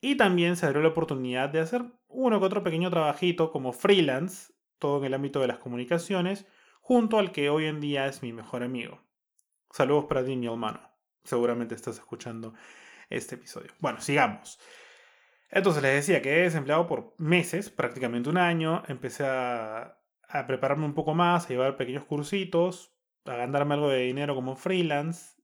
Y también se abrió la oportunidad de hacer uno que otro pequeño trabajito como freelance, todo en el ámbito de las comunicaciones, junto al que hoy en día es mi mejor amigo. Saludos para ti, mi hermano. Seguramente estás escuchando este episodio. Bueno, sigamos. Entonces les decía que he desempleado por meses, prácticamente un año. Empecé a, a prepararme un poco más, a llevar pequeños cursitos a ganarme algo de dinero como freelance,